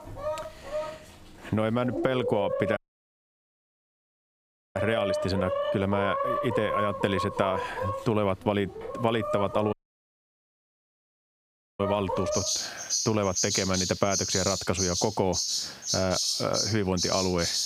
No en mä nyt pelkoa pitää realistisena. Kyllä mä itse ajattelisin, että tulevat vali- valittavat aluevaltuustot tulevat tekemään niitä päätöksiä ja ratkaisuja koko hyvinvointialue